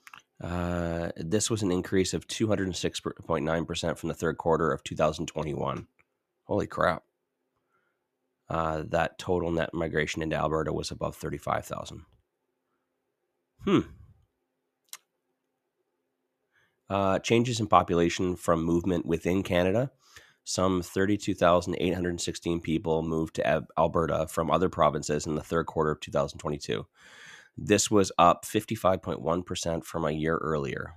this was an increase of 206.9% from the third quarter of 2021 holy crap uh that total net migration into alberta was above 35000 hmm uh, changes in population from movement within Canada. Some 32,816 people moved to Alberta from other provinces in the third quarter of 2022. This was up 55.1% from a year earlier.